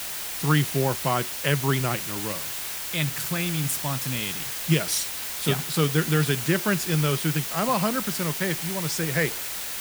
three four five every night in a row and claiming spontaneity yes so yeah. th- so there, there's a difference in those two things i'm 100 okay if you want to say hey